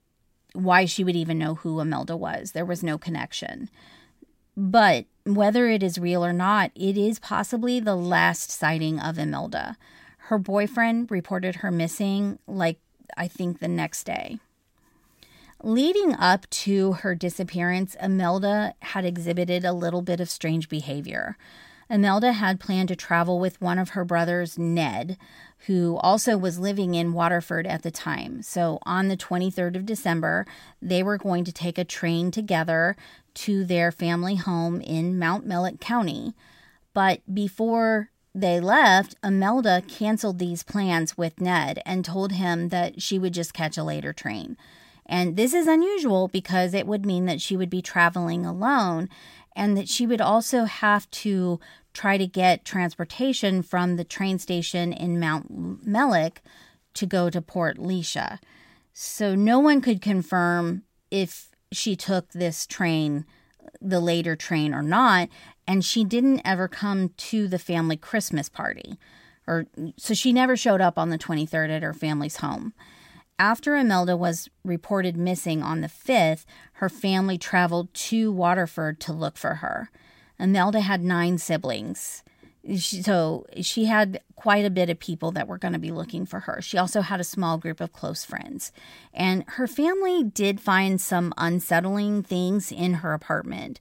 why she would even know who amelda was there was no connection but whether it is real or not it is possibly the last sighting of amelda her boyfriend reported her missing like i think the next day leading up to her disappearance amelda had exhibited a little bit of strange behavior Amelda had planned to travel with one of her brothers, Ned, who also was living in Waterford at the time. So on the twenty third of December, they were going to take a train together to their family home in Mount Mellet County. But before they left, Amelda canceled these plans with Ned and told him that she would just catch a later train and This is unusual because it would mean that she would be traveling alone. And that she would also have to try to get transportation from the train station in Mount Mellick to go to Port Leisha. So no one could confirm if she took this train, the later train or not, and she didn't ever come to the family Christmas party or so she never showed up on the twenty third at her family's home. After Amelda was reported missing on the 5th, her family traveled to Waterford to look for her. Amelda had 9 siblings, she, so she had quite a bit of people that were going to be looking for her. She also had a small group of close friends. And her family did find some unsettling things in her apartment.